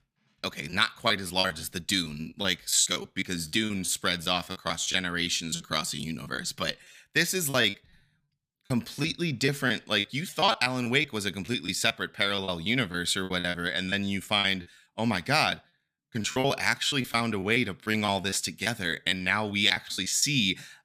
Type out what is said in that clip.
okay, not quite as large as The Dune like scope because Dune spreads off across generations across a universe. But this is like completely different. Like you thought Alan Wake was a completely separate parallel universe or whatever and then you find, "Oh my god," Control actually found a way to bring all this together. And now we actually see